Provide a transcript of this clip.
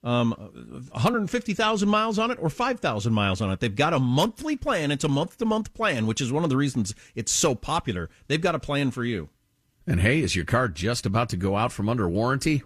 miles on it or 5,000 miles on it. They've got a monthly plan. It's a month to month plan, which is one of the reasons it's so popular. They've got a plan for you. And, hey, is your car just about to go out from under warranty?